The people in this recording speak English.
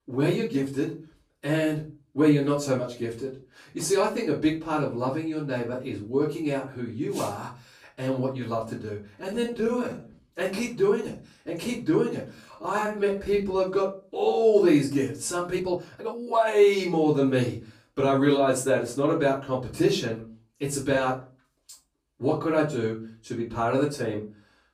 where you're gifted and where you're not so much gifted. You see, I think a big part of loving your neighbor is working out who you are and what you love to do. And then do it. And keep doing it. And keep doing it. I've met people who have got all these gifts. Some people, I got way more than me, but I realized that it's not about competition. It's about what could I do to be part of the team,